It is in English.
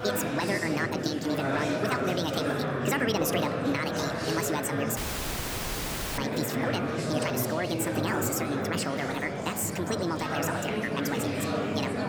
it's whether or not a game can even run without there being a table of people because arboretum is straight up not a game unless you add some weird solo like Feast for Odin and you're trying to score against something else, a certain threshold or whatever, that's completely multiplayer solitaire or XYZ reason, you know?